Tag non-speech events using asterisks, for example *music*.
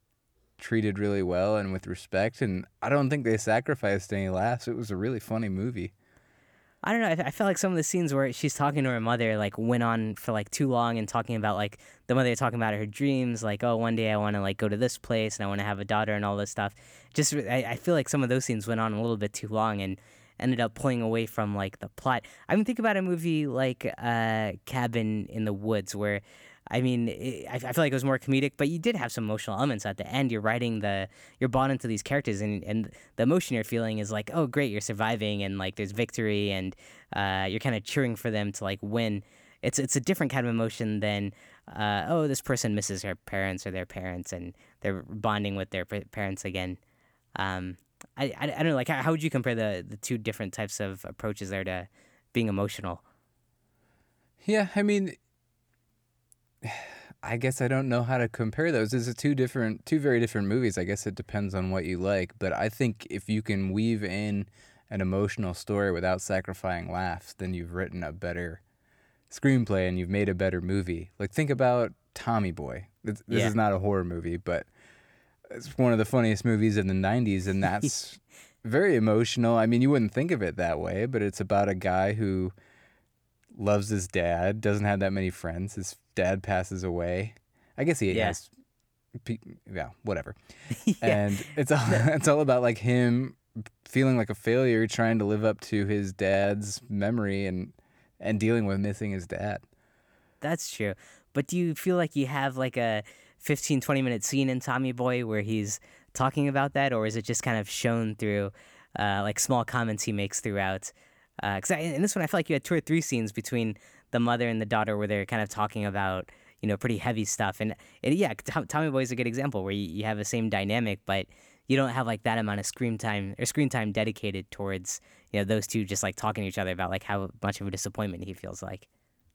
treated really well and with respect and I don't think they sacrificed any laughs. It was a really funny movie i don't know I, I feel like some of the scenes where she's talking to her mother like went on for like too long and talking about like the mother talking about her dreams like oh one day i want to like go to this place and i want to have a daughter and all this stuff just I, I feel like some of those scenes went on a little bit too long and ended up pulling away from like the plot i mean think about a movie like a uh, cabin in the woods where I mean, I feel like it was more comedic, but you did have some emotional elements at the end. You're writing the, you're bonding to these characters, and and the emotion you're feeling is like, oh great, you're surviving, and like there's victory, and uh, you're kind of cheering for them to like win. It's it's a different kind of emotion than, uh, oh, this person misses her parents or their parents, and they're bonding with their parents again. Um, I, I, I don't know, like how would you compare the, the two different types of approaches there to being emotional? Yeah, I mean. I guess I don't know how to compare those. These are two different, two very different movies. I guess it depends on what you like. But I think if you can weave in an emotional story without sacrificing laughs, then you've written a better screenplay and you've made a better movie. Like think about Tommy Boy. It's, this yeah. is not a horror movie, but it's one of the funniest movies in the nineties, and that's *laughs* very emotional. I mean, you wouldn't think of it that way, but it's about a guy who loves his dad, doesn't have that many friends, his dad passes away I guess he yeah, he was, yeah whatever *laughs* yeah. and it's all, it's all about like him feeling like a failure trying to live up to his dad's memory and and dealing with missing his dad that's true but do you feel like you have like a 15 20 minute scene in Tommy Boy where he's talking about that or is it just kind of shown through uh, like small comments he makes throughout? Because uh, in this one, I feel like you had two or three scenes between the mother and the daughter where they're kind of talking about, you know, pretty heavy stuff. And it, yeah, to- Tommy Boy is a good example where you, you have the same dynamic, but you don't have like that amount of screen time or screen time dedicated towards, you know, those two just like talking to each other about like how much of a disappointment he feels like.